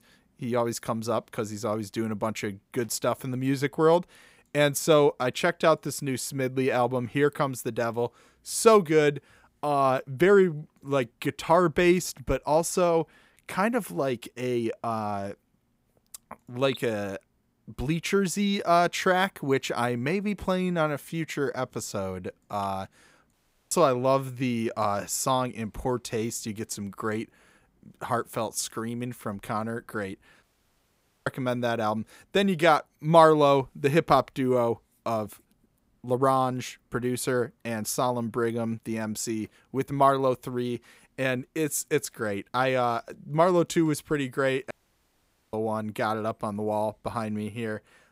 he always comes up because he's always doing a bunch of good stuff in the music world. And so I checked out this new Smidley album. Here comes the devil. So good, uh, very like guitar based, but also kind of like a uh, like a bleacherzy uh, track, which I may be playing on a future episode. Uh, also, I love the uh, song "In Poor Taste." You get some great heartfelt screaming from Connor. Great. recommend that album. Then you got Marlo, the hip hop duo of Larange, producer, and Solemn Brigham, the MC, with Marlo 3. And it's it's great. I uh, Marlo 2 was pretty great. Marlo 1. Got it up on the wall behind me here.